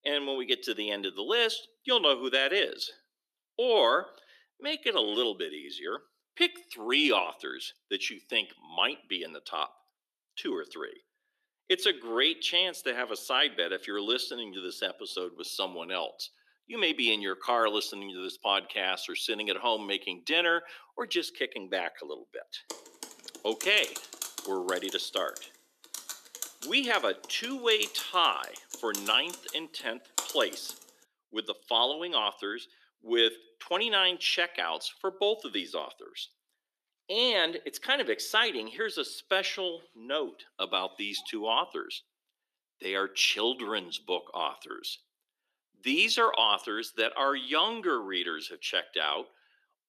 And when we get to the end of the list, you'll know who that is. Or make it a little bit easier. Pick three authors that you think might be in the top two or three. It's a great chance to have a side bet if you're listening to this episode with someone else. You may be in your car listening to this podcast, or sitting at home making dinner, or just kicking back a little bit. Okay, we're ready to start. We have a two way tie for ninth and 10th place with the following authors. With 29 checkouts for both of these authors. And it's kind of exciting, here's a special note about these two authors they are children's book authors. These are authors that our younger readers have checked out,